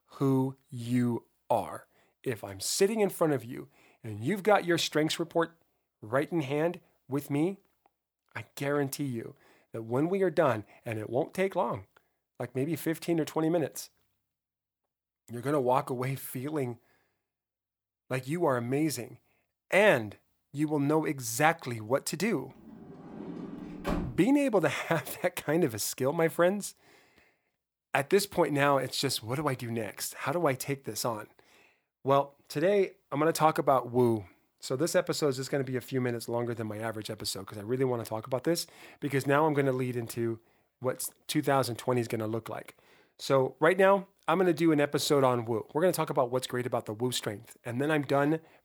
who you are, if I'm sitting in front of you and you've got your strengths report right in hand with me, I guarantee you that when we are done, and it won't take long, like maybe 15 or 20 minutes, you're gonna walk away feeling like you are amazing and you will know exactly what to do. Being able to have that kind of a skill, my friends, at this point now, it's just what do I do next? How do I take this on? Well, today I'm gonna talk about woo so this episode is just going to be a few minutes longer than my average episode because i really want to talk about this because now i'm going to lead into what 2020 is going to look like so right now i'm going to do an episode on wu we're going to talk about what's great about the wu strength and then i'm done